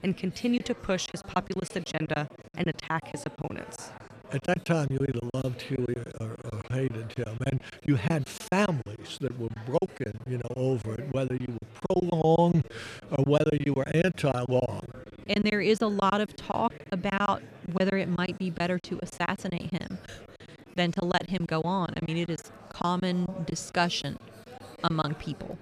and continued to push his populist agenda and attack his opponents. At that time, you either loved Huey or, or hated him. And you had families that were broken, you know, over it, whether you were pro Long or whether you were anti Long. And there is a lot of talk about. Whether it might be better to assassinate him than to let him go on. I mean, it is common discussion among people.